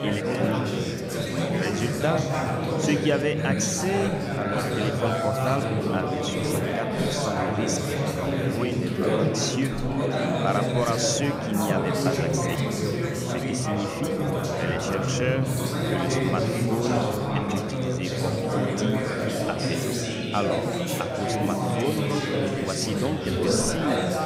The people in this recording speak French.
électronique. Résultat Ceux qui avaient accès à leur téléphone portable avaient 64% de risque en moins d'être anxieux par rapport à ceux qui n'y avaient pas accès. Ce qui signifie, d'après les chercheurs, que le smartphone est utilisé comme outil apaisant. Alors, accro smartphone, voici donc quelques signes